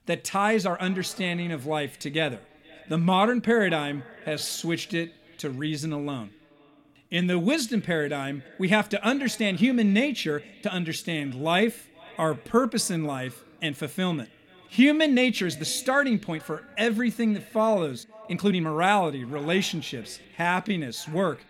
that ties our understanding of life together. The modern paradigm has switched it to reason alone. In the wisdom paradigm, we have to understand human nature to understand life, our purpose in life, and fulfillment. Human nature is the starting point for everything that follows, including morality, relationships, happiness, work,